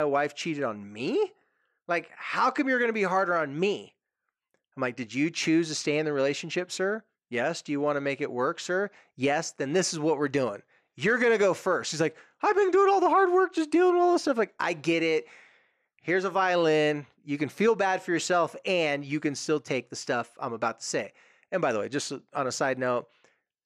wife cheated on me? Like, how come you're gonna be harder on me? I'm like, did you choose to stay in the relationship, sir? Yes. Do you wanna make it work, sir? Yes. Then this is what we're doing. You're gonna go first. He's like, I've been doing all the hard work, just dealing with all this stuff. Like, I get it. Here's a violin. You can feel bad for yourself and you can still take the stuff I'm about to say. And by the way, just on a side note,